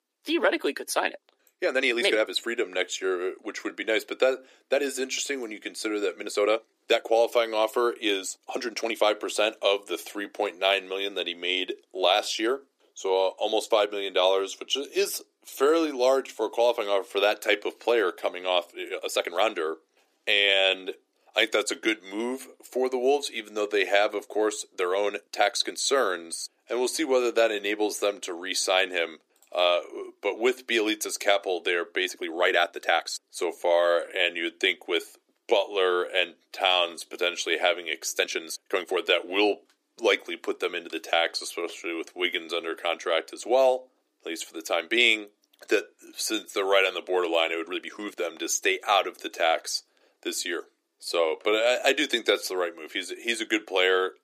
theoretically could sign it. Yeah, and then he at least Maybe. could have his freedom next year, which would be nice, but that that is interesting when you consider that Minnesota that qualifying offer is 125% of the $3.9 million that he made last year. So uh, almost $5 million, which is fairly large for a qualifying offer for that type of player coming off a second rounder. And I think that's a good move for the Wolves, even though they have, of course, their own tax concerns. And we'll see whether that enables them to re sign him. Uh, but with Bialytsa's capital, they are basically right at the tax so far. And you'd think with. Butler and Towns potentially having extensions coming forward that will likely put them into the tax, especially with Wiggins under contract as well, at least for the time being. That since they're right on the borderline, it would really behoove them to stay out of the tax this year. So, but I, I do think that's the right move. He's he's a good player,